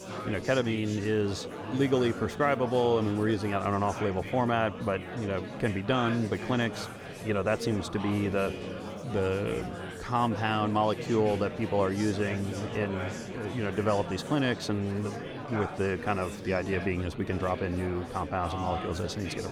you know ketamine is legally prescribable i mean we're using it on an off-label format but you know can be done by clinics you know that seems to be the the Compound molecule that people are using in, uh, you know, develop these clinics and the, with the kind of the idea being is we can drop in new compounds and molecules as things get